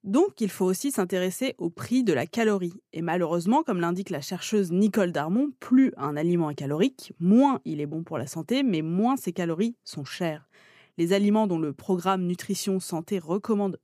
Donc il faut aussi s'intéresser au prix de la calorie. Et malheureusement, comme l'indique la chercheuse Nicole Darmon, plus un aliment est calorique, moins il est bon pour la santé, mais moins ses calories sont chères. Les aliments dont le programme Nutrition Santé recommande